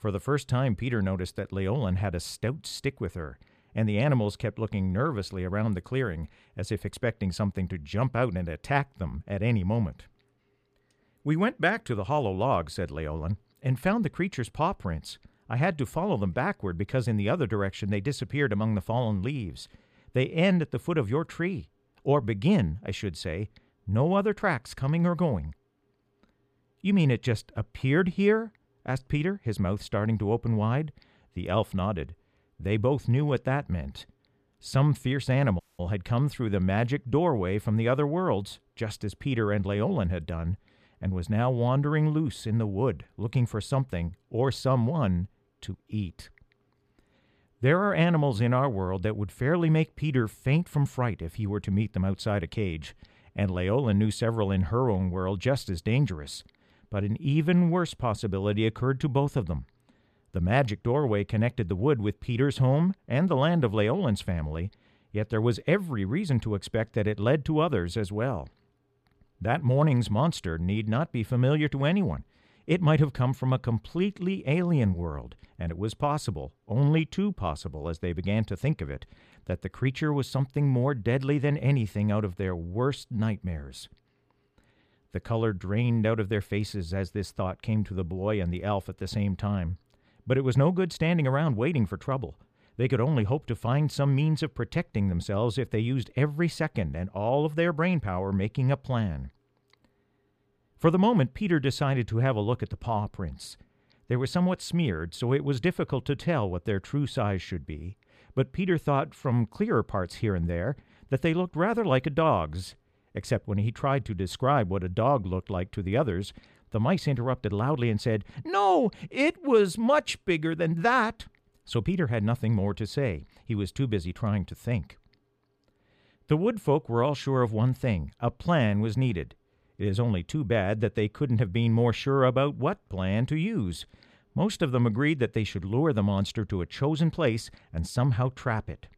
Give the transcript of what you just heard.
the first time peter noticed that Leolan had a stout stick with her, and the animals kept looking nervously around the clearing, as if expecting something to jump out and attack them at any moment. We went back to the hollow log, said Leolan. And found the creature's paw prints. I had to follow them backward because in the other direction they disappeared among the fallen leaves. They end at the foot of your tree. Or begin, I should say. No other tracks coming or going. You mean it just appeared here? asked Peter, his mouth starting to open wide. The elf nodded. They both knew what that meant. Some fierce animal had come through the magic doorway from the other worlds, just as Peter and Leolan had done and was now wandering loose in the wood looking for something or someone to eat there are animals in our world that would fairly make peter faint from fright if he were to meet them outside a cage and leola knew several in her own world just as dangerous but an even worse possibility occurred to both of them the magic doorway connected the wood with peter's home and the land of leolan's family yet there was every reason to expect that it led to others as well that morning's monster need not be familiar to anyone. It might have come from a completely alien world, and it was possible, only too possible as they began to think of it, that the creature was something more deadly than anything out of their worst nightmares. The color drained out of their faces as this thought came to the boy and the elf at the same time. But it was no good standing around waiting for trouble. They could only hope to find some means of protecting themselves if they used every second and all of their brain power making a plan. For the moment peter decided to have a look at the paw prints. They were somewhat smeared, so it was difficult to tell what their true size should be, but peter thought, from clearer parts here and there, that they looked rather like a dog's. Except when he tried to describe what a dog looked like to the others, the mice interrupted loudly and said, "No, it was much bigger than that." So peter had nothing more to say. He was too busy trying to think. The wood folk were all sure of one thing: a plan was needed. It is only too bad that they couldn't have been more sure about what plan to use. Most of them agreed that they should lure the monster to a chosen place and somehow trap it.